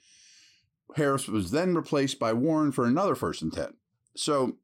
Harris was then replaced by Warren for another first and ten. So